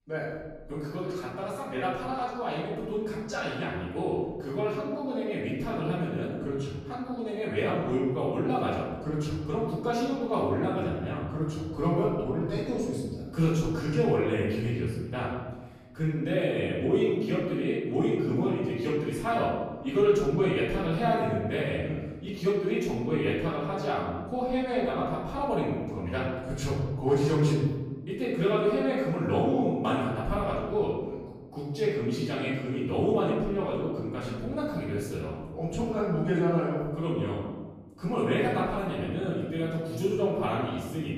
네. 그럼 그걸 갖다가 싹 내다 팔아가지고 IMF 돈 갚자 이게 아니고 그걸 한국은행에 위탁을 하면은 그렇죠. 한국은행의 외환 보유구가 올라가죠. 그렇죠. 그럼 국가 신용도가 올라가잖아요. 그렇죠. 그러면 돈을 땡겨올 수 있습니다. 그렇죠. 그게 원래의 기획이었습니다. 근데 모인 기업들이 모인 금을 이제 기업들이 사요. 이거를 정부에 예탁을 해야 되는데 음. 이 기업들이 정부에 예탁을 하지 않고 해외에다가 다 팔아버린 겁니다. 그렇죠. 거지정신. 이때 그래 가지고 해외 금을 너무 많이 갖다 팔아 가지고 응. 국제 금시장에 금이 너무 많이 풀려 가지고 금값이 폭락하기도 했어요 엄청난 무게잖아요 그럼요 금을 왜 갖다 팔았냐면은 이때가 또 구조조정 바람이